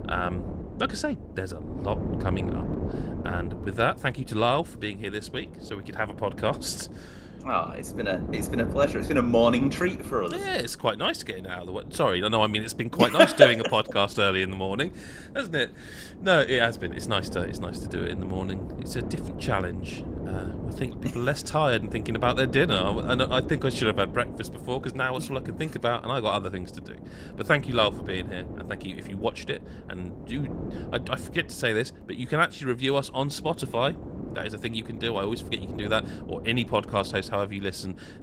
Um, like I say, there's a lot coming up. And with that, thank you to Lyle for being here this week so we could have a podcast. Ah, oh, it's been a it's been a pleasure. It's been a morning treat for us. Yeah, it's quite nice getting it out of the. way. Sorry, no, know. I mean, it's been quite nice doing a podcast early in the morning, hasn't it? No, it has been. It's nice to it's nice to do it in the morning. It's a different challenge. Uh, I think people are less tired and thinking about their dinner. And I think I should have had breakfast before because now it's all I can think about. And I got other things to do. But thank you, Lyle, for being here. And thank you if you watched it. And do, I, I forget to say this, but you can actually review us on Spotify. That is a thing you can do. I always forget you can do that, or any podcast host. However, you listen